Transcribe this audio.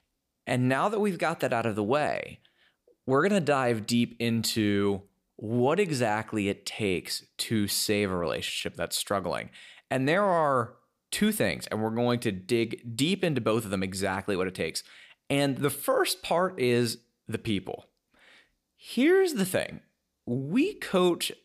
And now that we've got that out of the way, we're going to dive deep into what exactly it takes to save a relationship that's struggling. And there are Two things, and we're going to dig deep into both of them. Exactly what it takes, and the first part is the people. Here's the thing: we coach